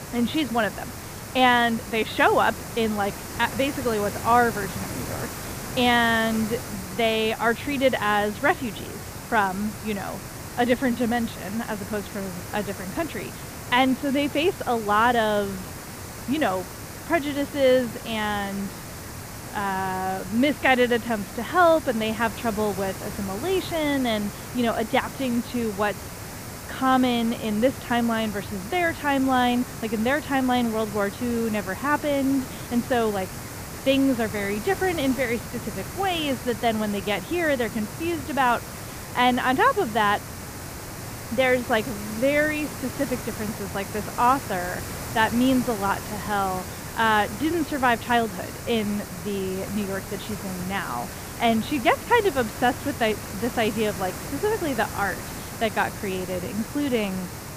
and she's one of them. And they show up in like basically what's our version of New York and they are treated as refugees from, you know, a different dimension as opposed from a different country. And so they face a lot of you know, prejudices and uh misguided attempts to help and they have trouble with assimilation and you know, adapting to what's common in this timeline versus their timeline. Like in their timeline World War 2 never happened. And so like things are very different in very specific ways that then when they get here they're confused about. And on top of that there's like very specific differences. Like, this author that means a lot to hell uh, didn't survive childhood in the New York that she's in now. And she gets kind of obsessed with th- this idea of like specifically the art that got created, including